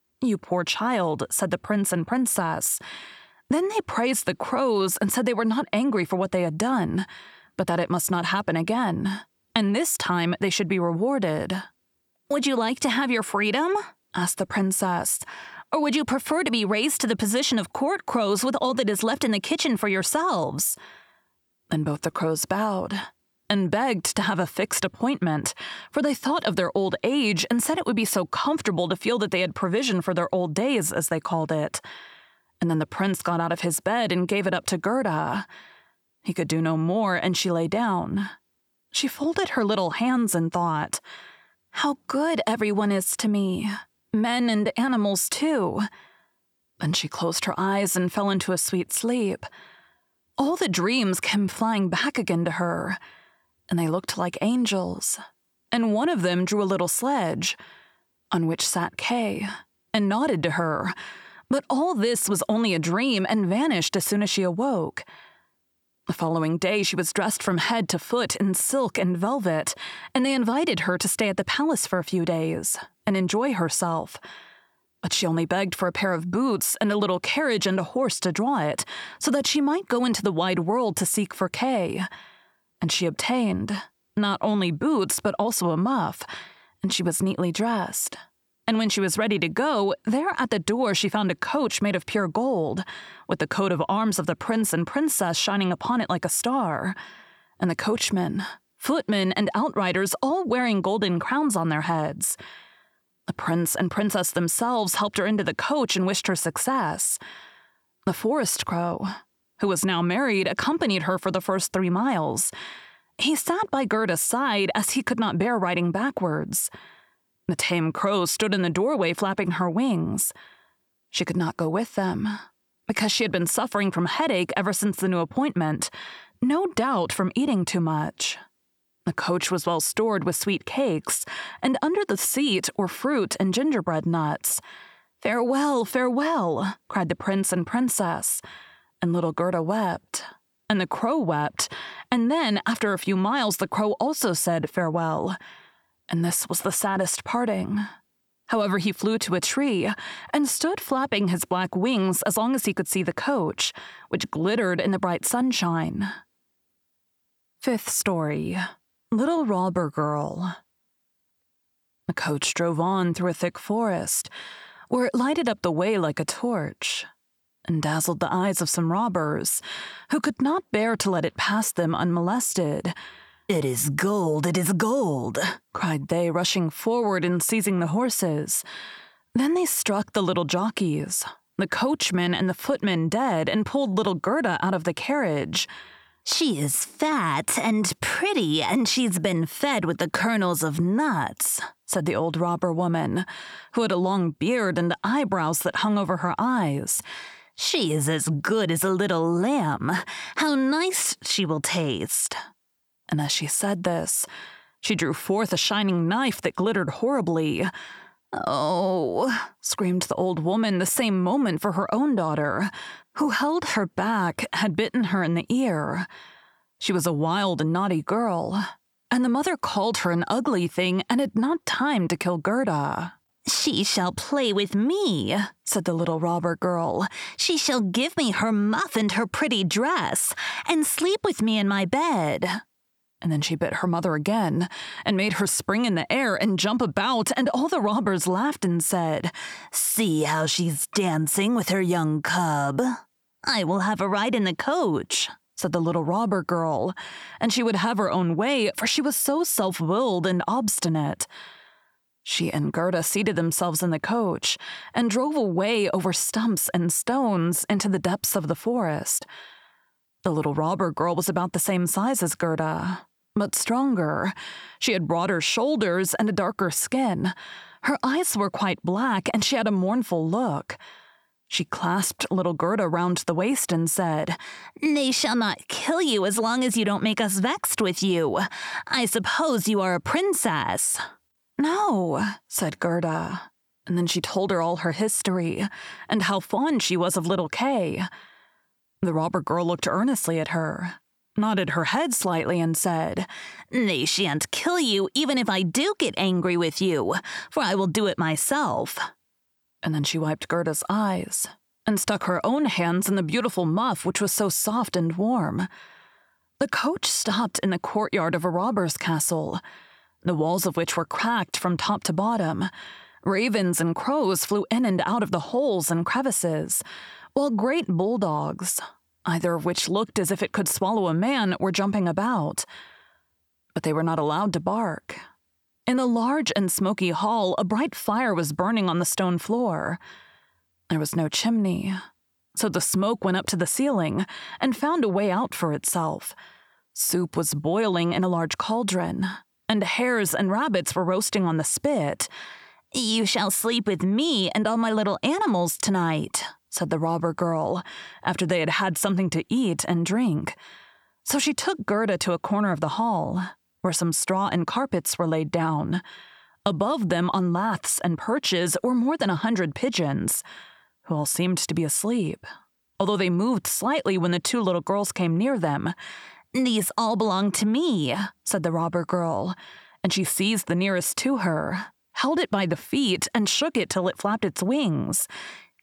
you poor child said the prince and princess then they praised the crows and said they were not angry for what they had done. But that it must not happen again, and this time they should be rewarded. Would you like to have your freedom? asked the princess. Or would you prefer to be raised to the position of court crows with all that is left in the kitchen for yourselves? Then both the crows bowed and begged to have a fixed appointment, for they thought of their old age and said it would be so comfortable to feel that they had provision for their old days, as they called it. And then the prince got out of his bed and gave it up to Gerda. He could do no more, and she lay down. She folded her little hands and thought, How good everyone is to me, men and animals too. Then she closed her eyes and fell into a sweet sleep. All the dreams came flying back again to her, and they looked like angels. And one of them drew a little sledge, on which sat Kay, and nodded to her. But all this was only a dream and vanished as soon as she awoke. The following day she was dressed from head to foot in silk and velvet, and they invited her to stay at the palace for a few days and enjoy herself. But she only begged for a pair of boots and a little carriage and a horse to draw it, so that she might go into the wide world to seek for Kay. And she obtained not only boots but also a muff, and she was neatly dressed. And when she was ready to go, there at the door she found a coach made of pure gold. With the coat of arms of the prince and princess shining upon it like a star, and the coachmen, footmen, and outriders all wearing golden crowns on their heads. The prince and princess themselves helped her into the coach and wished her success. The forest crow, who was now married, accompanied her for the first three miles. He sat by Gerda's side as he could not bear riding backwards. The tame crow stood in the doorway flapping her wings. She could not go with them. Because she had been suffering from headache ever since the new appointment, no doubt from eating too much. The coach was well stored with sweet cakes, and under the seat were fruit and gingerbread nuts. Farewell, farewell, cried the prince and princess. And little Gerda wept, and the crow wept, and then, after a few miles, the crow also said farewell. And this was the saddest parting. However, he flew to a tree and stood flapping his black wings as long as he could see the coach, which glittered in the bright sunshine. Fifth Story Little Robber Girl. The coach drove on through a thick forest, where it lighted up the way like a torch and dazzled the eyes of some robbers, who could not bear to let it pass them unmolested. It is gold, it is gold, cried they, rushing forward and seizing the horses. Then they struck the little jockeys, the coachman and the footman dead, and pulled little Gerda out of the carriage. She is fat and pretty, and she's been fed with the kernels of nuts, said the old robber woman, who had a long beard and the eyebrows that hung over her eyes. She is as good as a little lamb. How nice she will taste! and as she said this she drew forth a shining knife that glittered horribly oh screamed the old woman the same moment for her own daughter who held her back had bitten her in the ear she was a wild and naughty girl and the mother called her an ugly thing and had not time to kill gerda. she shall play with me said the little robber girl she shall give me her muff and her pretty dress and sleep with me in my bed. And then she bit her mother again, and made her spring in the air and jump about, and all the robbers laughed and said, See how she's dancing with her young cub. I will have a ride in the coach, said the little robber girl, and she would have her own way, for she was so self willed and obstinate. She and Gerda seated themselves in the coach and drove away over stumps and stones into the depths of the forest. The little robber girl was about the same size as Gerda. But stronger. She had broader shoulders and a darker skin. Her eyes were quite black, and she had a mournful look. She clasped little Gerda round the waist and said, They shall not kill you as long as you don't make us vexed with you. I suppose you are a princess. No, said Gerda. And then she told her all her history and how fond she was of little Kay. The robber girl looked earnestly at her. Nodded her head slightly and said, They shan't kill you even if I do get angry with you, for I will do it myself. And then she wiped Gerda's eyes and stuck her own hands in the beautiful muff which was so soft and warm. The coach stopped in the courtyard of a robber's castle, the walls of which were cracked from top to bottom. Ravens and crows flew in and out of the holes and crevices, while great bulldogs, Either of which looked as if it could swallow a man, were jumping about. But they were not allowed to bark. In the large and smoky hall, a bright fire was burning on the stone floor. There was no chimney, so the smoke went up to the ceiling and found a way out for itself. Soup was boiling in a large cauldron, and hares and rabbits were roasting on the spit. You shall sleep with me and all my little animals tonight, said the robber girl. After they had had something to eat and drink. So she took Gerda to a corner of the hall, where some straw and carpets were laid down. Above them, on laths and perches, were more than a hundred pigeons, who all seemed to be asleep, although they moved slightly when the two little girls came near them. These all belong to me, said the robber girl, and she seized the nearest to her, held it by the feet, and shook it till it flapped its wings.